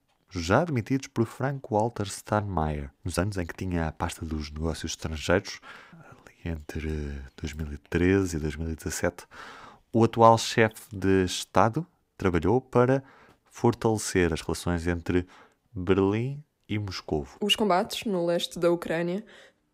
já admitidos por Frank Walter Steinmeier. Nos anos em que tinha a pasta dos negócios estrangeiros, ali entre 2013 e 2017, o atual chefe de Estado trabalhou para fortalecer as relações entre Berlim e Moscou. Os combates no leste da Ucrânia